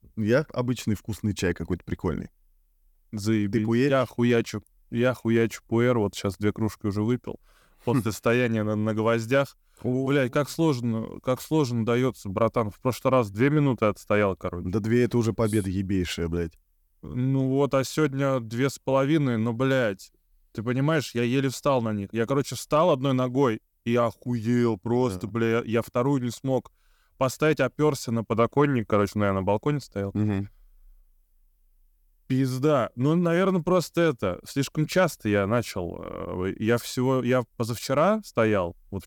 Я обычный вкусный чай какой-то прикольный. ты я хуячу, я хуячу пуэр, вот сейчас две кружки уже выпил. после вот стояния на, на гвоздях. О, блядь, как сложно, как сложно дается, братан. В прошлый раз две минуты отстоял, короче. Да две это уже победа ебейшая, блядь. ну вот, а сегодня две с половиной, но, блядь, ты понимаешь, я еле встал на них. Я, короче, встал одной ногой и охуел просто, да. блядь. Я вторую не смог поставить, оперся на подоконник, короче, наверное, ну, на балконе стоял. Пизда. Ну, наверное, просто это. Слишком часто я начал. Я всего... Я позавчера стоял. Вот